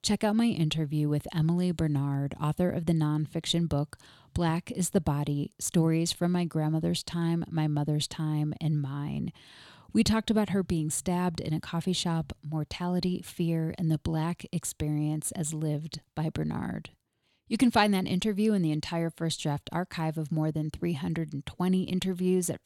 check out my interview with Emily Bernard, author of the nonfiction book Black is the Body Stories from My Grandmother's Time, My Mother's Time, and Mine. We talked about her being stabbed in a coffee shop, mortality, fear, and the Black experience as lived by Bernard you can find that interview in the entire first draft archive of more than 320 interviews at